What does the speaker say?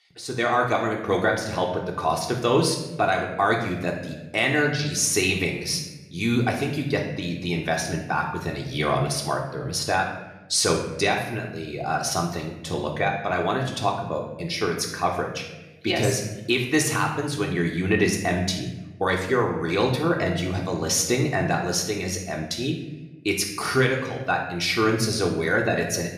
So there are government programs to help with the cost of those, but I would argue that the energy savings you i think you get the the investment back within a year on a smart thermostat so definitely uh, something to look at but i wanted to talk about insurance coverage because yes. if this happens when your unit is empty or if you're a realtor and you have a listing and that listing is empty it's critical that insurance is aware that it's an